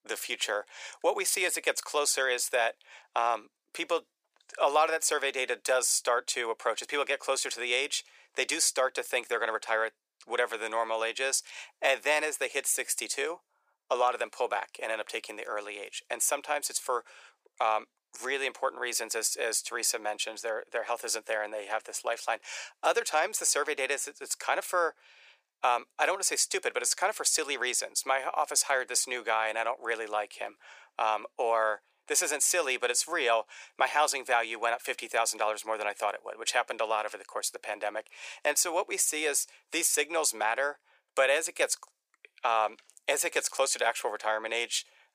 the future. What we see as it gets closer is that um, people, a lot of that survey data does start to approach. As people get closer to the age, they do start to think they're going to retire at whatever the normal age is. And then as they hit 62, a lot of them pull back and end up taking the early age. And sometimes it's for um, really important reasons, as, as Teresa mentions, their their health isn't there and they have this lifeline. Other times, the survey data is it's kind of for. Um, I don't want to say stupid, but it's kind of for silly reasons. My office hired this new guy, and I don't really like him, um, or this isn't silly, but it's real. My housing value went up fifty thousand dollars more than I thought it would, which happened a lot over the course of the pandemic. And so what we see is these signals matter, but as it gets um, as it gets closer to actual retirement age,